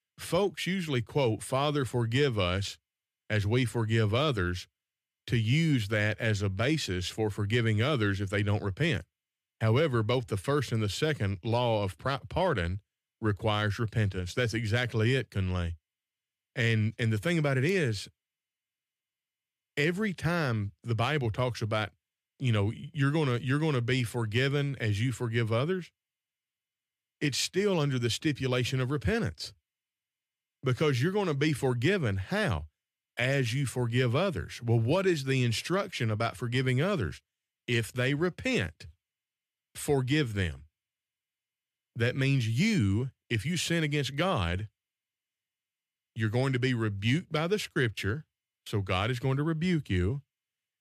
folks usually quote father forgive us as we forgive others to use that as a basis for forgiving others if they don't repent however both the first and the second law of pardon requires repentance that's exactly it conley and and the thing about it is every time the bible talks about you know you're gonna you're gonna be forgiven as you forgive others it's still under the stipulation of repentance. Because you're going to be forgiven. How? As you forgive others. Well, what is the instruction about forgiving others? If they repent, forgive them. That means you, if you sin against God, you're going to be rebuked by the scripture. So God is going to rebuke you.